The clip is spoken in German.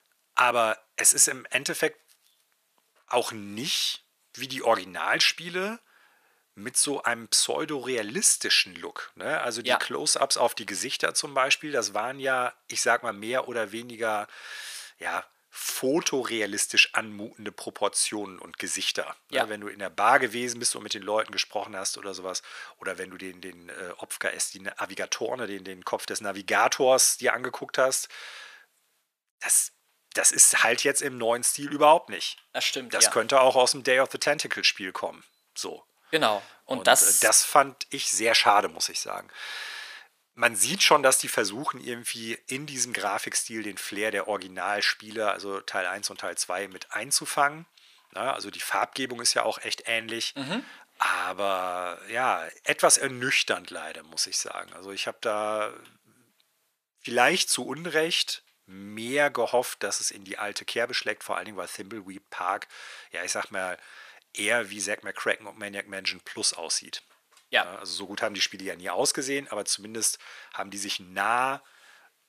Aber es ist im Endeffekt auch nicht wie die originalspiele mit so einem pseudo realistischen look ne? also die ja. close ups auf die gesichter zum beispiel das waren ja ich sag mal mehr oder weniger ja fotorealistisch anmutende proportionen und gesichter ne? ja. wenn du in der bar gewesen bist und mit den leuten gesprochen hast oder sowas oder wenn du den den, den äh, Opfka ist, die navigatorne den den kopf des navigators dir angeguckt hast das das ist halt jetzt im neuen Stil überhaupt nicht. Das stimmt. Das ja. könnte auch aus dem Day of the Tentacle-Spiel kommen. So. Genau. Und, und das, das fand ich sehr schade, muss ich sagen. Man sieht schon, dass die versuchen, irgendwie in diesem Grafikstil den Flair der Originalspiele, also Teil 1 und Teil 2, mit einzufangen. Na, also die Farbgebung ist ja auch echt ähnlich. Mhm. Aber ja, etwas ernüchternd leider, muss ich sagen. Also ich habe da vielleicht zu Unrecht mehr gehofft, dass es in die alte Kerbe schlägt, vor allen Dingen, weil Thimbleweed Park ja, ich sag mal, eher wie Zack McCracken und Maniac Mansion Plus aussieht. Ja. Also so gut haben die Spiele ja nie ausgesehen, aber zumindest haben die sich nah,